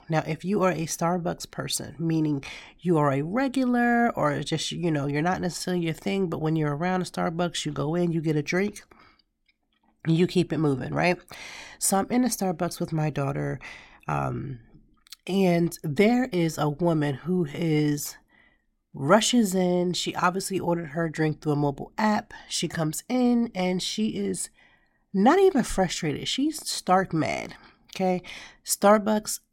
Now, if you are a Starbucks person, meaning you are a regular or just you know you're not necessarily a thing, but when you're around a Starbucks, you go in, you get a drink. You keep it moving, right? So I'm in a Starbucks with my daughter, um, and there is a woman who is rushes in. She obviously ordered her drink through a mobile app. She comes in, and she is not even frustrated. She's stark mad. Okay, Starbucks